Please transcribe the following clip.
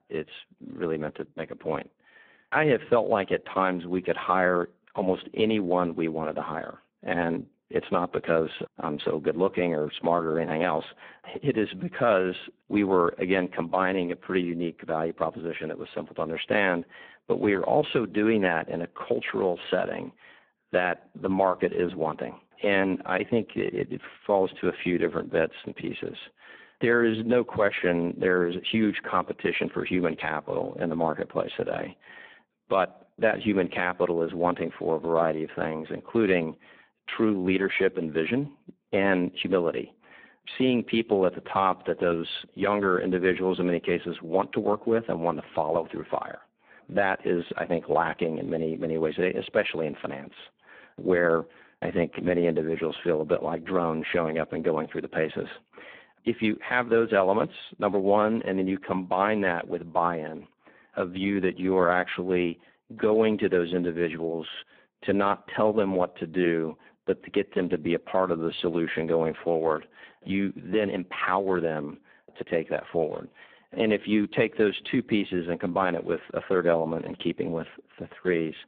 It's really meant to make a point. I have felt like at times we could hire almost anyone we wanted to hire. And it's not because I'm so good looking or smart or anything else. It is because we were, again, combining a pretty unique value proposition that was simple to understand. But we are also doing that in a cultural setting that the market is wanting. and i think it falls to a few different bits and pieces. there is no question there is huge competition for human capital in the marketplace today. but that human capital is wanting for a variety of things, including true leadership and vision and humility. seeing people at the top that those younger individuals in many cases want to work with and want to follow through fire, that is, i think, lacking in many, many ways today, especially in finance. Where I think many individuals feel a bit like drones showing up and going through the paces. If you have those elements, number one, and then you combine that with buy in, a view that you are actually going to those individuals to not tell them what to do, but to get them to be a part of the solution going forward, you then empower them to take that forward. And if you take those two pieces and combine it with a third element in keeping with the threes,